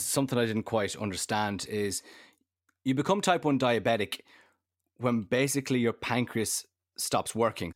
something I didn't quite understand is. You become type 1 diabetic when basically your pancreas stops working.